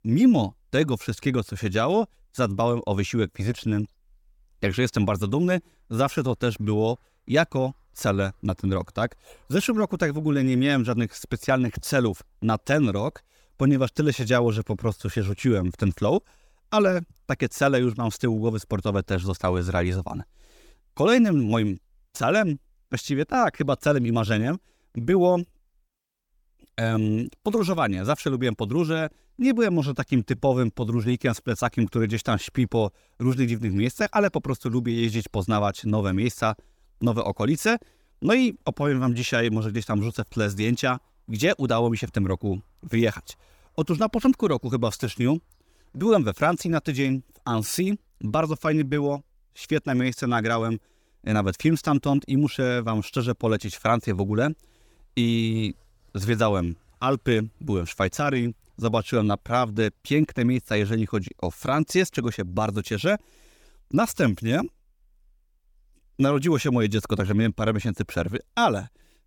mimo tego wszystkiego co się działo, zadbałem o wysiłek fizyczny. Także jestem bardzo dumny, zawsze to też było jako cele na ten rok, tak? W zeszłym roku tak w ogóle nie miałem żadnych specjalnych celów na ten rok, ponieważ tyle się działo, że po prostu się rzuciłem w ten flow, ale takie cele już mam z tyłu, głowy sportowe też zostały zrealizowane. Kolejnym moim celem, właściwie tak, chyba celem i marzeniem było em, podróżowanie. Zawsze lubiłem podróże, nie byłem może takim typowym podróżnikiem z plecakiem, który gdzieś tam śpi po różnych dziwnych miejscach, ale po prostu lubię jeździć, poznawać nowe miejsca, Nowe okolice, no i opowiem Wam dzisiaj, może gdzieś tam rzucę w tle zdjęcia, gdzie udało mi się w tym roku wyjechać. Otóż na początku roku, chyba w styczniu, byłem we Francji na tydzień, w Annecy. Bardzo fajnie było, świetne miejsce, nagrałem nawet film stamtąd i muszę Wam szczerze polecić Francję w ogóle. I zwiedzałem Alpy, byłem w Szwajcarii, zobaczyłem naprawdę piękne miejsca, jeżeli chodzi o Francję, z czego się bardzo cieszę. Następnie. Narodziło się moje dziecko, także miałem parę miesięcy przerwy, ale